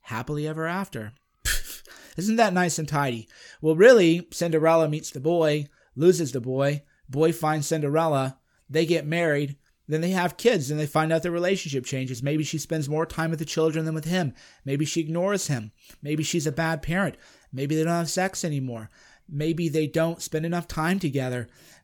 happily ever after. isn't that nice and tidy? Well, really, Cinderella meets the boy, loses the boy. Boy finds Cinderella, they get married, then they have kids, then they find out their relationship changes. Maybe she spends more time with the children than with him. Maybe she ignores him. Maybe she's a bad parent. Maybe they don't have sex anymore. Maybe they don't spend enough time together.